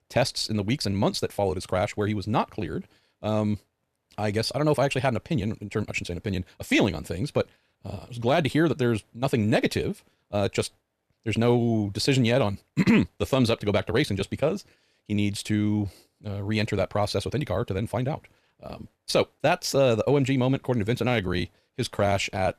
tests in the weeks and months that followed his crash where he was not cleared um, I guess I don't know if I actually had an opinion in term I shouldn't say an opinion a feeling on things, but uh, I was glad to hear that there's nothing negative uh just there's no decision yet on the thumbs up to go back to racing just because he needs to. Uh, re-enter that process with IndyCar to then find out. Um, so that's uh, the OMG moment. According to Vince, and I agree, his crash at